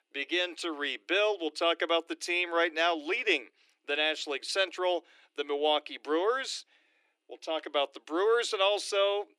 begin to rebuild, we'll talk about the team right now leading the National League Central, the Milwaukee Brewers. We'll talk about the Brewers and also